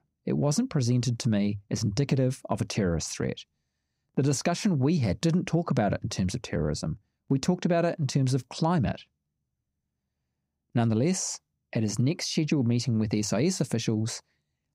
It wasn't presented to me as indicative of a terrorist threat. The discussion we had didn't talk about it in terms of terrorism. We talked about it in terms of climate. Nonetheless, at his next scheduled meeting with SIS officials,